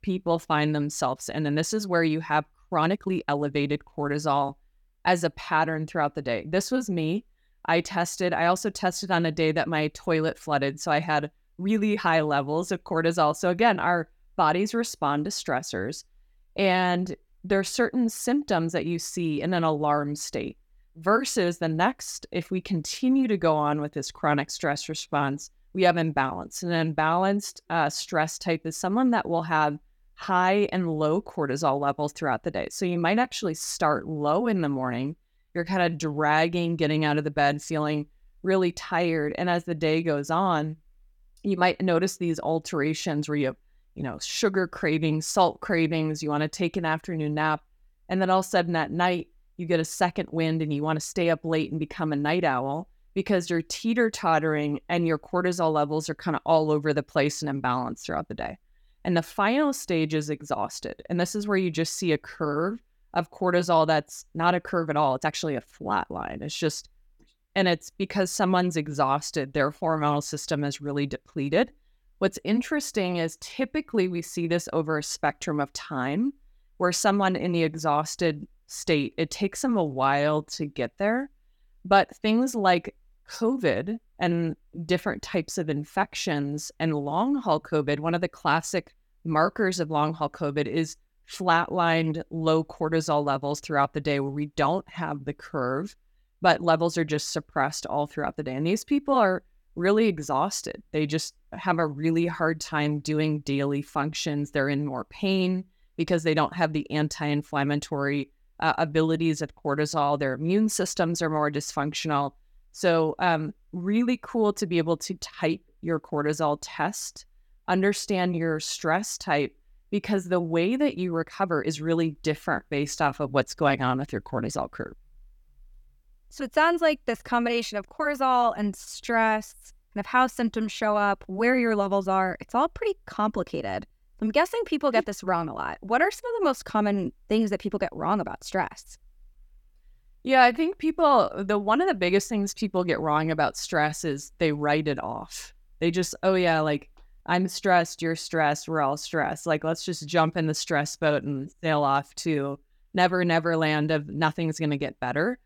people find themselves in. And this is where you have chronically elevated cortisol as a pattern throughout the day. This was me. I tested. I also tested on a day that my toilet flooded. So I had really high levels of cortisol. So again, our bodies respond to stressors. And there are certain symptoms that you see in an alarm state versus the next. If we continue to go on with this chronic stress response, we have imbalance. And an imbalanced uh, stress type is someone that will have high and low cortisol levels throughout the day. So you might actually start low in the morning. You're kind of dragging, getting out of the bed, feeling really tired. And as the day goes on, you might notice these alterations where you. Have, you know, sugar cravings, salt cravings, you want to take an afternoon nap. And then all of a sudden at night, you get a second wind and you want to stay up late and become a night owl because you're teeter tottering and your cortisol levels are kind of all over the place and imbalanced throughout the day. And the final stage is exhausted. And this is where you just see a curve of cortisol that's not a curve at all. It's actually a flat line. It's just, and it's because someone's exhausted, their hormonal system is really depleted. What's interesting is typically we see this over a spectrum of time where someone in the exhausted state, it takes them a while to get there. But things like COVID and different types of infections and long haul COVID, one of the classic markers of long haul COVID is flatlined low cortisol levels throughout the day where we don't have the curve, but levels are just suppressed all throughout the day. And these people are. Really exhausted. They just have a really hard time doing daily functions. They're in more pain because they don't have the anti inflammatory uh, abilities of cortisol. Their immune systems are more dysfunctional. So, um, really cool to be able to type your cortisol test, understand your stress type, because the way that you recover is really different based off of what's going on with your cortisol curve. So it sounds like this combination of cortisol and stress, kind of how symptoms show up, where your levels are, it's all pretty complicated. I'm guessing people get this wrong a lot. What are some of the most common things that people get wrong about stress? Yeah, I think people the one of the biggest things people get wrong about stress is they write it off. They just, oh yeah, like I'm stressed, you're stressed, we're all stressed. Like let's just jump in the stress boat and sail off to never, never land of nothing's gonna get better.